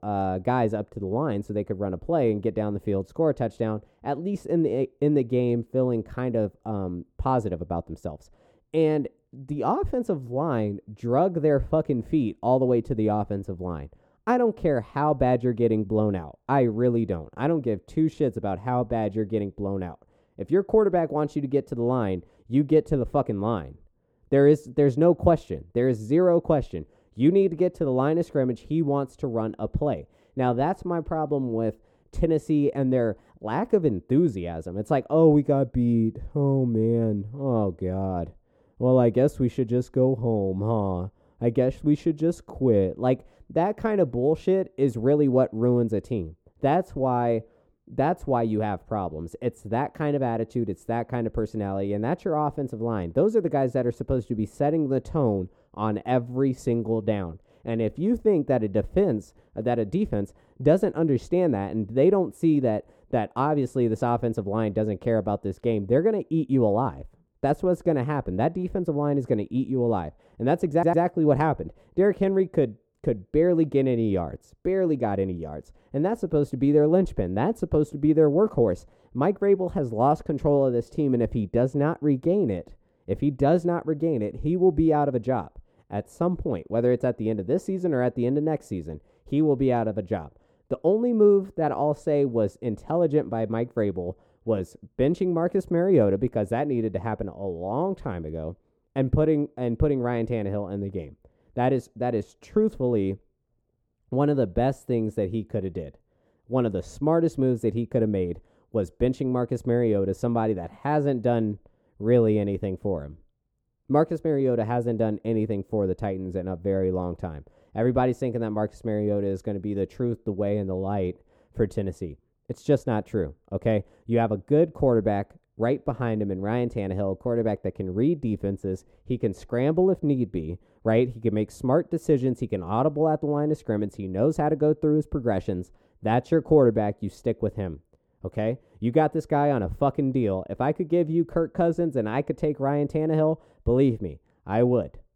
guys up to the line so they could run a play and get down the field, score a touchdown, at least in the, in the game, feeling kind of um, positive about themselves. And the offensive line drug their fucking feet all the way to the offensive line. I don't care how bad you're getting blown out. I really don't. I don't give two shits about how bad you're getting blown out. If your quarterback wants you to get to the line, you get to the fucking line. There is there's no question. There is zero question. You need to get to the line of scrimmage he wants to run a play. Now that's my problem with Tennessee and their lack of enthusiasm. It's like, "Oh, we got beat." "Oh, man. Oh god. Well, I guess we should just go home, huh?" I guess we should just quit. Like that kind of bullshit is really what ruins a team. That's why that's why you have problems. It's that kind of attitude, it's that kind of personality and that's your offensive line. Those are the guys that are supposed to be setting the tone on every single down. And if you think that a defense that a defense doesn't understand that and they don't see that that obviously this offensive line doesn't care about this game, they're going to eat you alive. That's what's gonna happen. That defensive line is gonna eat you alive. And that's exactly what happened. Derrick Henry could could barely get any yards, barely got any yards. And that's supposed to be their linchpin. That's supposed to be their workhorse. Mike Rabel has lost control of this team. And if he does not regain it, if he does not regain it, he will be out of a job. At some point, whether it's at the end of this season or at the end of next season, he will be out of a job. The only move that I'll say was intelligent by Mike Vrabel was benching Marcus Mariota because that needed to happen a long time ago and putting and putting Ryan Tannehill in the game. That is that is truthfully one of the best things that he could have did. One of the smartest moves that he could have made was benching Marcus Mariota, somebody that hasn't done really anything for him. Marcus Mariota hasn't done anything for the Titans in a very long time. Everybody's thinking that Marcus Mariota is going to be the truth, the way, and the light for Tennessee. It's just not true. Okay. You have a good quarterback right behind him in Ryan Tannehill, a quarterback that can read defenses. He can scramble if need be, right? He can make smart decisions. He can audible at the line of scrimmage. He knows how to go through his progressions. That's your quarterback. You stick with him. Okay. You got this guy on a fucking deal. If I could give you Kirk Cousins and I could take Ryan Tannehill, believe me, I would.